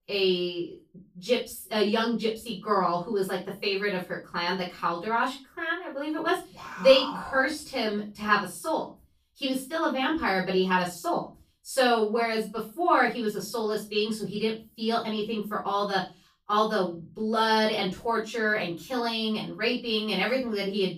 a gypsy, a young gypsy girl who was like the favorite of her clan the calderash clan i believe it was wow. they cursed him to have a soul he was still a vampire but he had a soul so whereas before he was a soulless being so he didn't feel anything for all the all the blood and torture and killing and raping and everything that he had